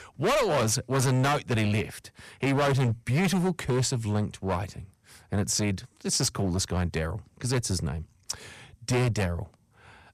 what it was was a note that he left he wrote in beautiful cursive linked writing and it said let's just call this guy daryl because that's his name dear daryl